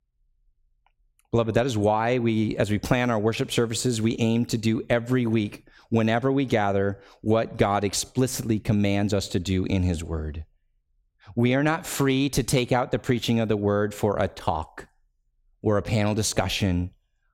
Beloved, that is why we, as we plan our worship services, we aim to do every week, whenever we gather, what God explicitly commands us to do in his word. We are not free to take out the preaching of the word for a talk or a panel discussion